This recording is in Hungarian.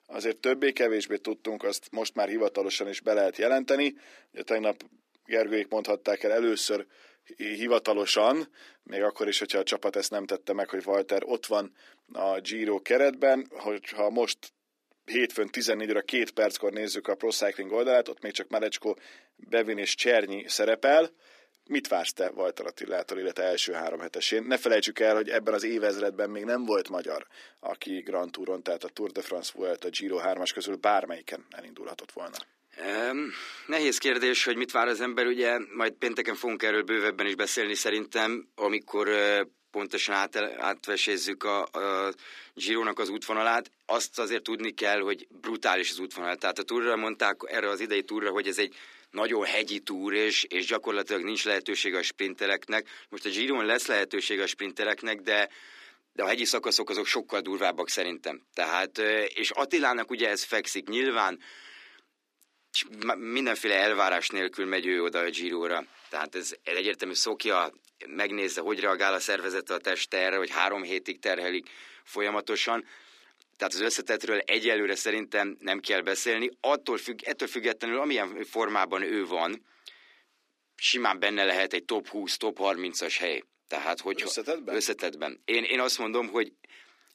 azért többé-kevésbé tudtunk, azt most már hivatalosan is be lehet jelenteni. Ugye tegnap Gergőik mondhatták el először hivatalosan, még akkor is, hogyha a csapat ezt nem tette meg, hogy Walter ott van a Giro keretben, hogyha most hétfőn 14 óra két perckor nézzük a Pro Cycling oldalát, ott még csak Malecko Bevin és Csernyi szerepel, Mit vársz te Vajtar Attilától, illetve első három hetesén? Ne felejtsük el, hogy ebben az évezredben még nem volt magyar, aki Grand Touron, tehát a Tour de France volt a Giro 3-as közül bármelyiken elindulhatott volna. Nehéz kérdés, hogy mit vár az ember, ugye majd pénteken fogunk erről bővebben is beszélni szerintem, amikor pontosan átvesézzük a, a giro az útvonalát. Azt azért tudni kell, hogy brutális az útvonal. Tehát a túrra mondták, erre az idei túrra, hogy ez egy nagyon hegyi túr, és, és gyakorlatilag nincs lehetőség a sprintereknek. Most a giro lesz lehetőség a sprintereknek, de, de a hegyi szakaszok azok sokkal durvábbak szerintem. Tehát, és Attilának ugye ez fekszik nyilván, és mindenféle elvárás nélkül megy ő oda a zsíróra. Tehát ez egyértelmű szokja, megnézze, hogy reagál a szervezete a teste erre, hogy három hétig terhelik folyamatosan. Tehát az összetetről egyelőre szerintem nem kell beszélni. Attól függ, ettől függetlenül, amilyen formában ő van, simán benne lehet egy top 20, top 30-as hely. Tehát, hogy összetetben? összetetben. Én, én azt mondom, hogy